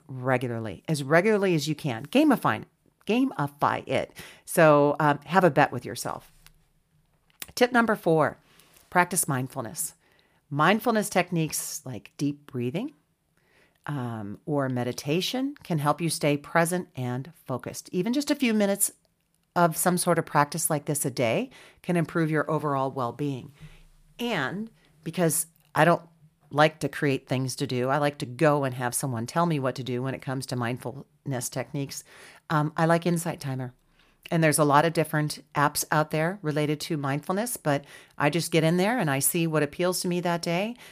regularly, as regularly as you can. Gamify it. So um, have a bet with yourself. Tip number four, practice mindfulness. Mindfulness techniques like deep breathing um, or meditation can help you stay present and focused. Even just a few minutes of some sort of practice like this a day can improve your overall well being. And because I don't like to create things to do, I like to go and have someone tell me what to do when it comes to mindfulness techniques. Um, I like Insight Timer. And there's a lot of different apps out there related to mindfulness, but I just get in there and I see what appeals to me that day.